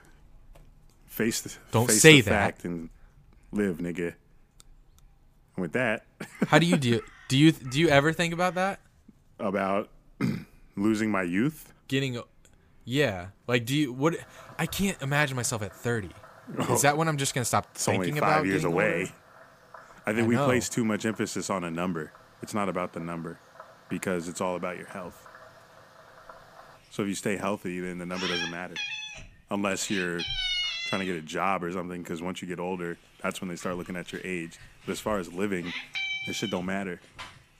Face the, Don't face say the that fact and live, nigga. With that, how do you do? Do you do you ever think about that? About losing my youth, getting yeah. Like, do you what? I can't imagine myself at thirty. Is well, that when I'm just gonna stop so thinking five about it? I think I we know. place too much emphasis on a number. It's not about the number because it's all about your health. So if you stay healthy, then the number doesn't matter. Unless you're Trying to get a job or something because once you get older, that's when they start looking at your age. But as far as living, this shit don't matter.